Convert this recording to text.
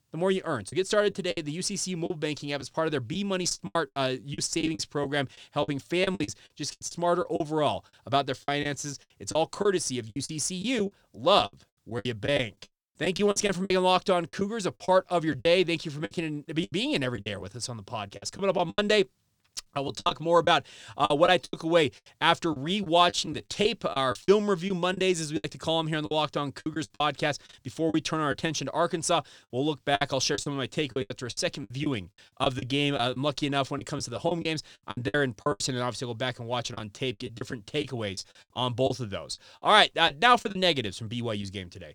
the more you earn. So get started today. The UCCU mobile banking app is part of their Be Money Smart uh, youth savings program helping families just get smarter overall about their finances. It's all courtesy Of UCCU, love where you bank. Thank you once again for making Locked On Cougars a part of your day. Thank you for making being in every day with us on the podcast. Coming up on Monday. I will talk more about uh, what I took away after re-watching the tape. Our film review Mondays, as we like to call them here on the Locked On Cougars podcast. Before we turn our attention to Arkansas, we'll look back. I'll share some of my takeaways after a second viewing of the game. Uh, I'm lucky enough when it comes to the home games, I'm there in person. And obviously, I'll go back and watch it on tape, get different takeaways on both of those. All right, uh, now for the negatives from BYU's game today.